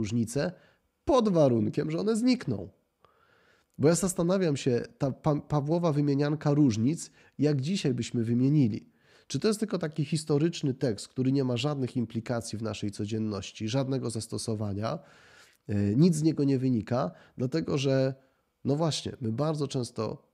Pod warunkiem, że one znikną. Bo ja zastanawiam się, ta pa- Pawłowa wymienianka różnic, jak dzisiaj byśmy wymienili? Czy to jest tylko taki historyczny tekst, który nie ma żadnych implikacji w naszej codzienności, żadnego zastosowania, yy, nic z niego nie wynika? Dlatego, że, no właśnie, my bardzo często